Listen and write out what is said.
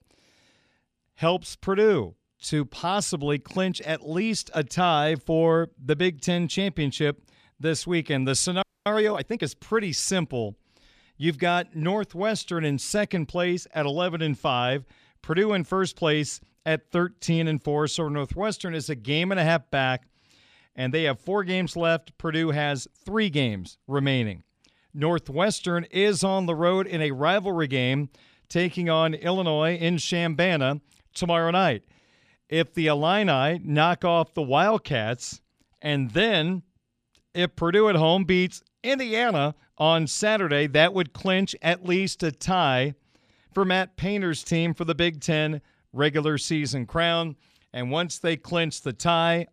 helps Purdue to possibly clinch at least a tie for the Big 10 championship this weekend. The scenario, I think is pretty simple. You've got Northwestern in second place at 11 and 5, Purdue in first place at 13 and 4. So Northwestern is a game and a half back, and they have four games left. Purdue has three games remaining. Northwestern is on the road in a rivalry game, taking on Illinois in Shambana tomorrow night. If the Illini knock off the Wildcats, and then if Purdue at home beats Indiana on Saturday, that would clinch at least a tie for Matt Painter's team for the Big Ten regular season crown. And once they clinch the tie,